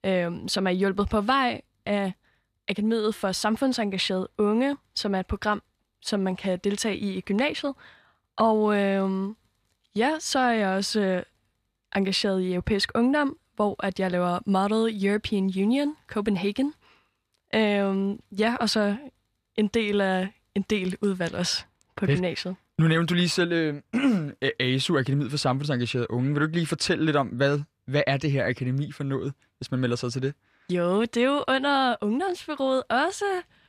Øhm, som er hjulpet på vej af Akademiet for Samfundsengagerede Unge, som er et program, som man kan deltage i i gymnasiet. Og øhm, ja, så er jeg også øh, engageret i europæisk ungdom, hvor at jeg laver Model European Union, Copenhagen. Øhm, ja, og så en del af en del udvalg også på Helt. gymnasiet. Nu nævnte du lige selv øh, øh, ASU-Akademiet for Samfundsengagerede Unge. Vil du ikke lige fortælle lidt om, hvad. Hvad er det her akademi for noget, hvis man melder sig til det? Jo, det er jo under ungdomsbyrået også.